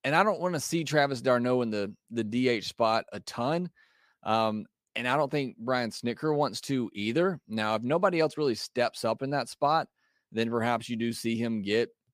And I don't want to see Travis Darno in the the DH spot a ton, um, and I don't think Brian Snicker wants to either. Now, if nobody else really steps up in that spot, then perhaps you do see him get